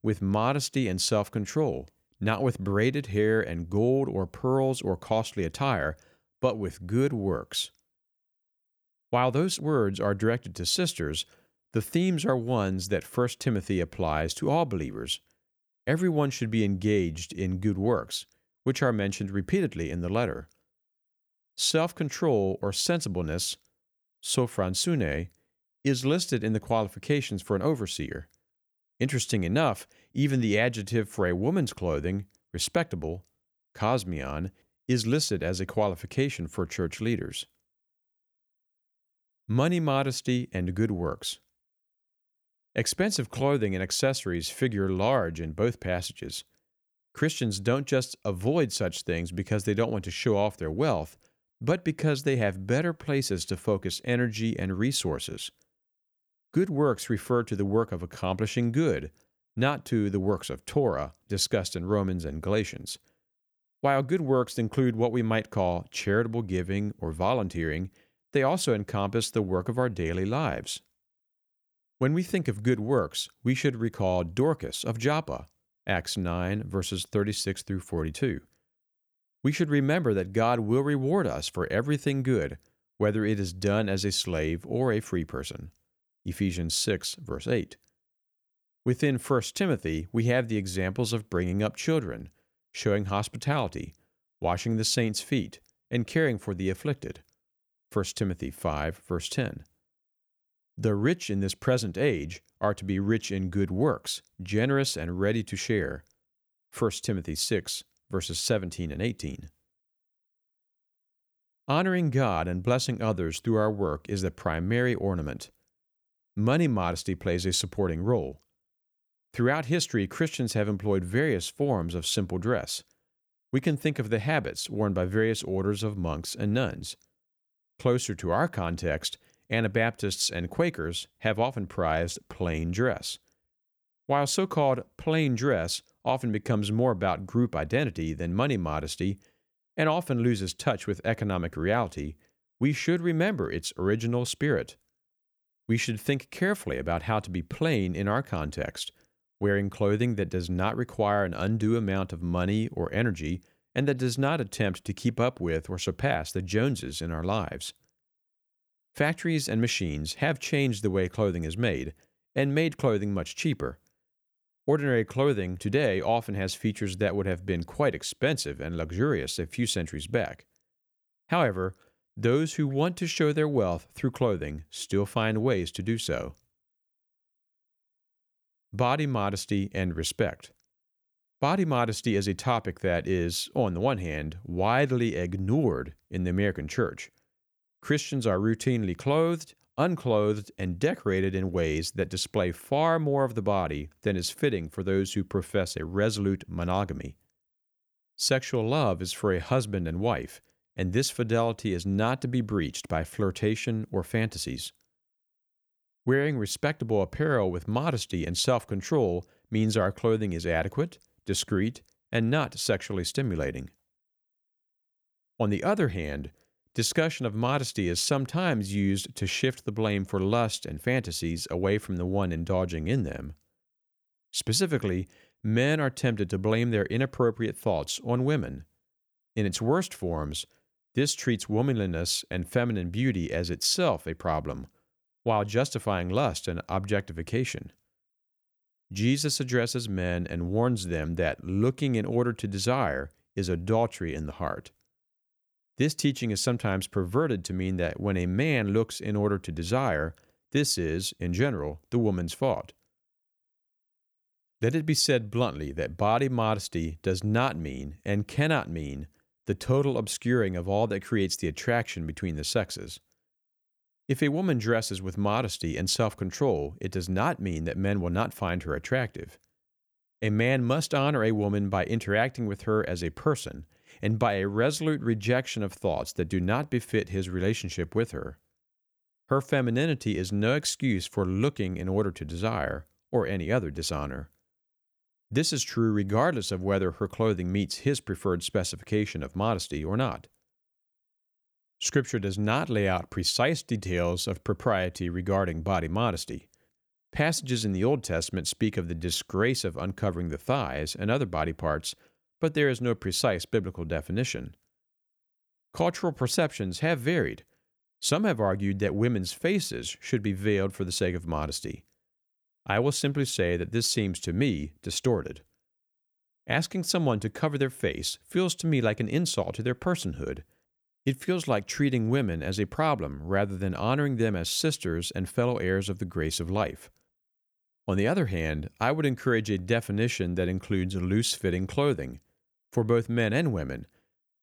with modesty and self-control, not with braided hair and gold or pearls or costly attire, but with good works. While those words are directed to sisters, the themes are ones that First 1 Timothy applies to all believers. Everyone should be engaged in good works, which are mentioned repeatedly in the letter self-control or sensibleness sophronsune is listed in the qualifications for an overseer interesting enough even the adjective for a woman's clothing respectable kosmion is listed as a qualification for church leaders money modesty and good works expensive clothing and accessories figure large in both passages christians don't just avoid such things because they don't want to show off their wealth but because they have better places to focus energy and resources. Good works refer to the work of accomplishing good, not to the works of Torah discussed in Romans and Galatians. While good works include what we might call charitable giving or volunteering, they also encompass the work of our daily lives. When we think of good works, we should recall Dorcas of Joppa, Acts 9, verses 36 through 42. We should remember that God will reward us for everything good, whether it is done as a slave or a free person. Ephesians 6:8. Within 1st Timothy, we have the examples of bringing up children, showing hospitality, washing the saints' feet, and caring for the afflicted. 1st Timothy 5:10. The rich in this present age are to be rich in good works, generous and ready to share. 1st Timothy 6: Verses 17 and 18. Honoring God and blessing others through our work is the primary ornament. Money modesty plays a supporting role. Throughout history, Christians have employed various forms of simple dress. We can think of the habits worn by various orders of monks and nuns. Closer to our context, Anabaptists and Quakers have often prized plain dress. While so-called plain dress often becomes more about group identity than money modesty and often loses touch with economic reality, we should remember its original spirit. We should think carefully about how to be plain in our context, wearing clothing that does not require an undue amount of money or energy and that does not attempt to keep up with or surpass the Joneses in our lives. Factories and machines have changed the way clothing is made and made clothing much cheaper. Ordinary clothing today often has features that would have been quite expensive and luxurious a few centuries back. However, those who want to show their wealth through clothing still find ways to do so. Body Modesty and Respect Body modesty is a topic that is, on the one hand, widely ignored in the American church. Christians are routinely clothed. Unclothed and decorated in ways that display far more of the body than is fitting for those who profess a resolute monogamy. Sexual love is for a husband and wife, and this fidelity is not to be breached by flirtation or fantasies. Wearing respectable apparel with modesty and self control means our clothing is adequate, discreet, and not sexually stimulating. On the other hand, Discussion of modesty is sometimes used to shift the blame for lust and fantasies away from the one indulging in them. Specifically, men are tempted to blame their inappropriate thoughts on women. In its worst forms, this treats womanliness and feminine beauty as itself a problem, while justifying lust and objectification. Jesus addresses men and warns them that looking in order to desire is adultery in the heart. This teaching is sometimes perverted to mean that when a man looks in order to desire, this is, in general, the woman's fault. Let it be said bluntly that body modesty does not mean and cannot mean the total obscuring of all that creates the attraction between the sexes. If a woman dresses with modesty and self control, it does not mean that men will not find her attractive. A man must honor a woman by interacting with her as a person. And by a resolute rejection of thoughts that do not befit his relationship with her. Her femininity is no excuse for looking in order to desire, or any other dishonor. This is true regardless of whether her clothing meets his preferred specification of modesty or not. Scripture does not lay out precise details of propriety regarding body modesty. Passages in the Old Testament speak of the disgrace of uncovering the thighs and other body parts. But there is no precise biblical definition. Cultural perceptions have varied. Some have argued that women's faces should be veiled for the sake of modesty. I will simply say that this seems to me distorted. Asking someone to cover their face feels to me like an insult to their personhood. It feels like treating women as a problem rather than honoring them as sisters and fellow heirs of the grace of life. On the other hand, I would encourage a definition that includes loose fitting clothing. For both men and women,